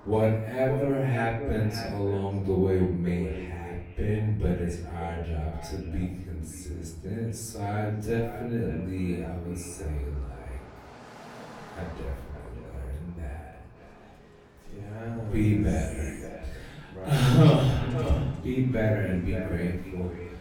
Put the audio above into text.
whatever happens along the way may happen, but it's our job to be consistent, so I definitely I would say like I've definitely learned that, yeah, be better right. um be better and be grateful,